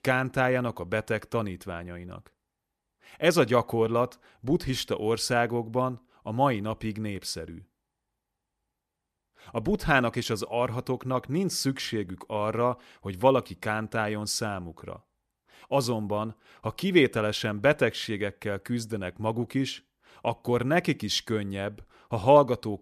kántáljanak a beteg tanítványainak. Ez a gyakorlat buddhista országokban a mai napig népszerű. A buthának és az arhatoknak nincs szükségük arra, hogy valaki kántáljon számukra. Azonban, ha kivételesen betegségekkel küzdenek maguk is, akkor nekik is könnyebb, ha